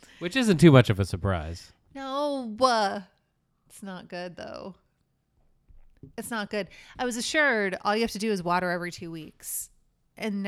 which isn't too much of a surprise. No, uh, it's not good though. It's not good. I was assured all you have to do is water every two weeks. And